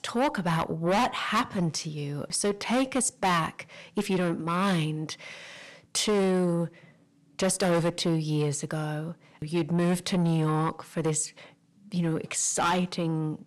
talk about what happened to you. so take us back, if you don't mind, to just over two years ago. you'd moved to new york for this, you know, exciting,